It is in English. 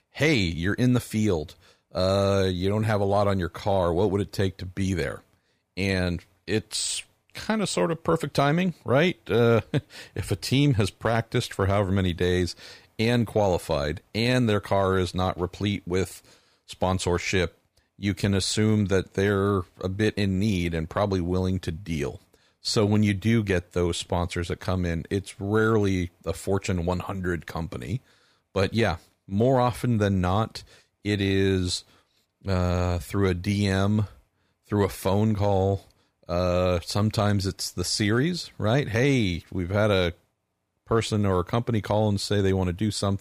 Hey, you're in the field. Uh, you don't have a lot on your car. What would it take to be there? And it's kind of sort of perfect timing, right? Uh, if a team has practiced for however many days, and qualified and their car is not replete with sponsorship, you can assume that they're a bit in need and probably willing to deal. So, when you do get those sponsors that come in, it's rarely a Fortune 100 company, but yeah, more often than not, it is uh, through a DM, through a phone call. Uh, sometimes it's the series, right? Hey, we've had a Person or a company call and say they want to do